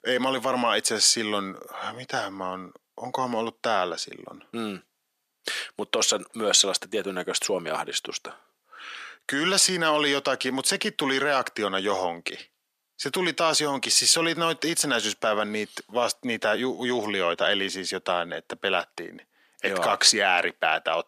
Ei, mä olin varmaan itse asiassa silloin, mitä mä oon, onkohan mä ollut täällä silloin? Mm. Mutta tuossa myös sellaista tietyn näköistä Suomi-ahdistusta. Kyllä siinä oli jotakin, mutta sekin tuli reaktiona johonkin. Se tuli taas johonkin, siis se oli noita itsenäisyyspäivän niit vast, niitä, niitä ju- juhlioita, eli siis jotain, että pelättiin, että Joo. kaksi ääripäätä